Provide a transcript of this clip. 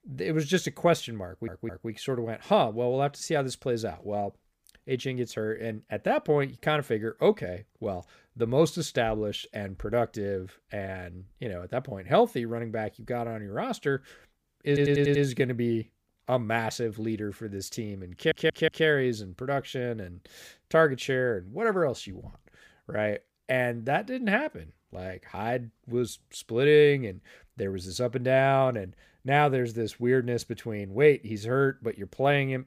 it was just a question mark we sort of went huh well we'll have to see how this plays out well Aching gets hurt, and at that point you kind of figure, okay, well, the most established and productive and you know, at that point, healthy running back you've got on your roster is gonna be a massive leader for this team and carries and production and target share and whatever else you want, right? And that didn't happen. Like Hyde was splitting and there was this up and down and now there's this weirdness between wait, he's hurt but you're playing him